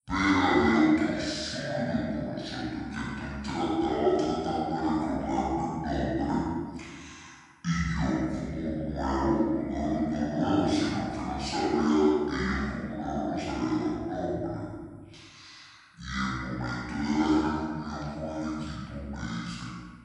pero había otro zurdo con nosotros, que estoy trataba, tratando de recordarme el nombre. Y yo como nuevo, no, no nuevo, sino que no sabía ellos como nuevo no sabían los nombres. Y en el momento de la reunión con el equipo me dicen,